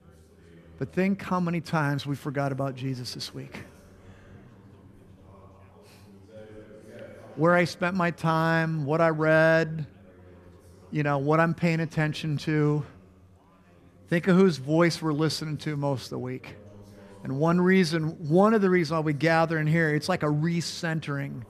but think how many times we forgot about Jesus this week. Where I spent my time, what I read, you know, what I'm paying attention to. Think of whose voice we're listening to most of the week. And one reason, one of the reasons why we gather in here, it's like a recentering